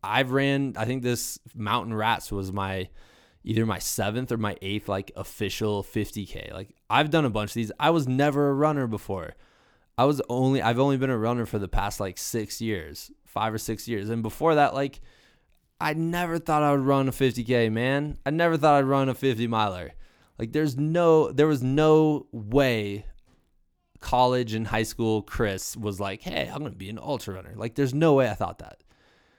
I've ran, I think this Mountain Rats was my, either my seventh or my eighth, like official 50K. Like, I've done a bunch of these. I was never a runner before. I was only, I've only been a runner for the past like six years, five or six years. And before that, like, I never thought I would run a 50K, man. I never thought I'd run a 50 miler. Like, there's no, there was no way college and high school Chris was like, "Hey, I'm going to be an ultra runner." Like there's no way I thought that.